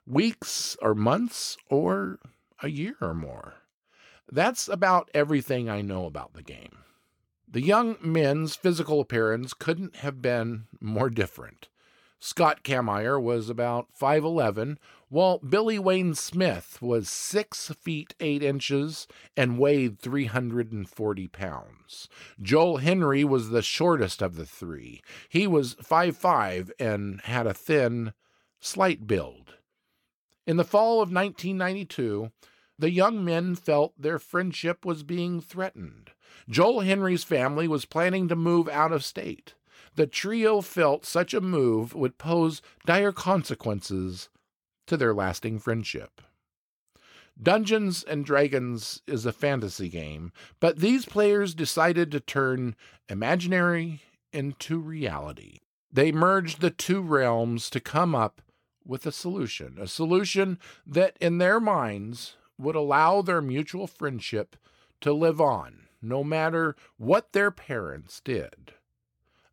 weeks or months or a year or more. That's about everything I know about the game. The young men's physical appearance couldn't have been more different scott camire was about five eleven, while billy wayne smith was six feet eight inches and weighed three hundred and forty pounds. joel henry was the shortest of the three. he was five five and had a thin, slight build. in the fall of 1992, the young men felt their friendship was being threatened. joel henry's family was planning to move out of state. The trio felt such a move would pose dire consequences to their lasting friendship. Dungeons and Dragons is a fantasy game, but these players decided to turn imaginary into reality. They merged the two realms to come up with a solution, a solution that, in their minds, would allow their mutual friendship to live on, no matter what their parents did